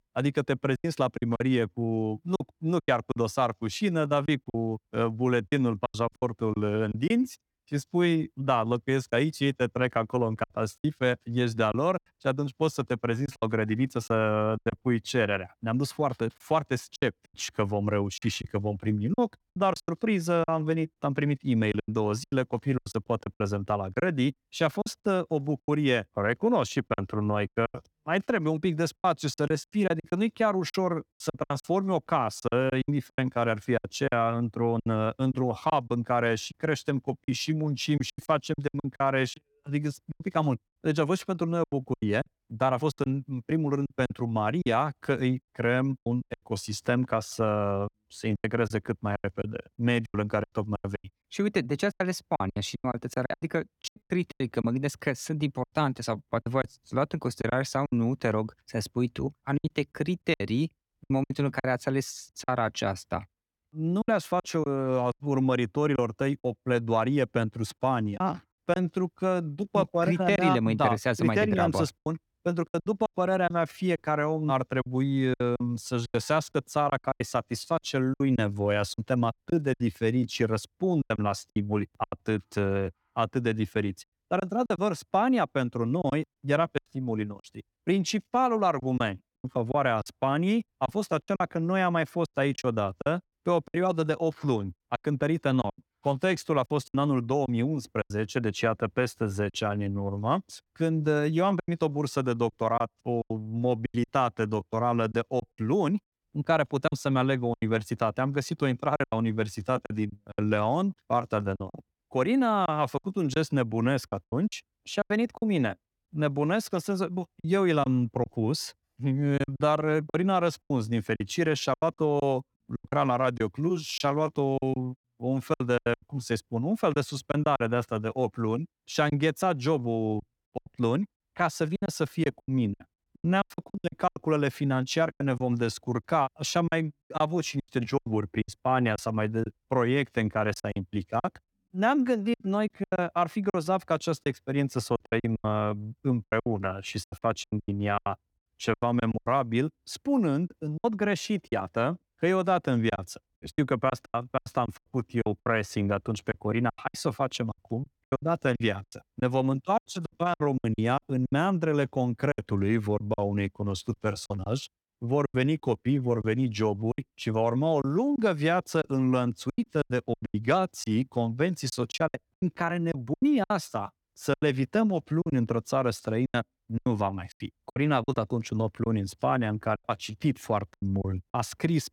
adică te prezinți la primărie cu, nu, nu chiar cu dosar cu șină, dar vii cu uh, buletinul, pașaportul în dinți și spui, da, locuiesc aici, te trec acolo în catastife, ești de-a lor și atunci poți să te prezinți la o grădiniță să depui cererea. Ne-am dus foarte, foarte sceptici că vom reuși și că vom primi loc, dar surpriză, am venit, am primit e-mail în două zile, copilul se poate prezenta la grădii și a fost o bucurie recunosc și pentru noi că mai trebuie un pic de spațiu să respire, adică nu-i chiar ușor să transformi o casă, indiferent care ar fi aceea, într-un, într-un hub în care și creștem copii, și muncim, și facem de mâncare, și Adică e un pic cam mult. Deci a fost și pentru noi o bucurie, dar a fost în primul rând pentru Maria că îi creăm un ecosistem ca să se integreze cât mai repede mediul în care tocmai a venit. Și uite, de ce ați ales Spania și nu alte țară? Adică ce criterii, că mă gândesc că sunt importante sau poate voi ați luat în considerare sau nu, te rog să spui tu, anumite criterii în momentul în care ați ales țara aceasta? Nu le-ați face urmăritorilor tăi o pledoarie pentru Spania? pentru că după părerea mea, interesează da, mai de am să spun, pentru că după părerea mea fiecare om ar trebui uh, să-și găsească țara care îi satisface lui nevoia. Suntem atât de diferiți și răspundem la stimuli atât, uh, atât de diferiți. Dar într-adevăr, Spania pentru noi era pe stimulii noștri. Principalul argument în favoarea Spaniei a fost acela că noi am mai fost aici odată, pe o perioadă de 8 luni, a cântărit enorm. Contextul a fost în anul 2011, deci iată, peste 10 ani în urmă, când eu am primit o bursă de doctorat, o mobilitate doctorală de 8 luni, în care putem să-mi aleg o universitate. Am găsit o intrare la Universitatea din Leon, partea de nord. Corina a făcut un gest nebunesc atunci și a venit cu mine. Nebunesc că eu i-am propus, dar Corina a răspuns, din fericire, și a luat-o, lucra la Radio Cluj și a luat-o un fel de, cum să spun, un fel de suspendare de asta de 8 luni și a înghețat jobul 8 luni ca să vină să fie cu mine. Ne-am făcut necalculele calculele financiar că ne vom descurca Așa mai avut și niște joburi prin Spania sau mai de proiecte în care s-a implicat. Ne-am gândit noi că ar fi grozav ca această experiență să o trăim uh, împreună și să facem din ea ceva memorabil, spunând în mod greșit, iată, că e o dată în viață. Eu știu că pe asta, pe asta am făcut eu pressing atunci pe Corina, hai să o facem acum, că o dată în viață. Ne vom întoarce după aia în România, în meandrele concretului, vorba unui cunoscut personaj, vor veni copii, vor veni joburi, și va urma o lungă viață înlănțuită de obligații, convenții sociale, în care nebunia asta să levităm o pluni într-o țară străină, nu va mai fi. Corina a avut atunci un 8 luni în Spania în care a citit foarte mult, a scris